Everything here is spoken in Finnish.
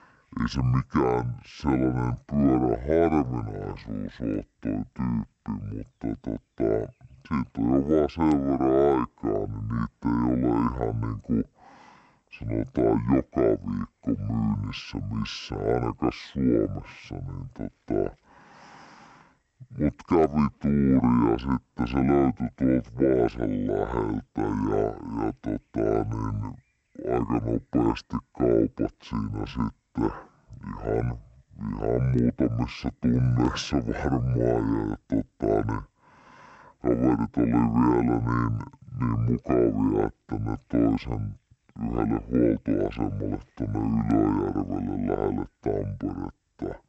Ei se mikään sellainen pyörä harvinaisuus ole toi tyyppi, mutta tota, siitä on jo vaan sen verran aikaa, niin niitä ei ole ihan niin kuin sanotaan joka viikko myynnissä missään, ainakaan Suomessa. Niin tota. mutta kävi tuuri ja sitten se löytyi tuolta Vaasan läheltä ja, ja tota, niin aika nopeasti kaupat siinä sitten ihan, ihan muutamissa tunneissa varmaan. Ja, ja totani, kaverit oli vielä niin, niin, mukavia, että ne toisen yhdelle huoltoasemalle tuonne Ylöjärvelle lähelle Tamperetta